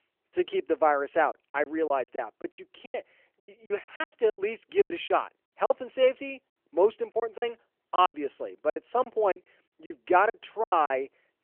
to keep the virus out. I realize that. But you can't. You have to at least give it a shot. Health and safety, most important thing, obviously. But at some point, you've got to try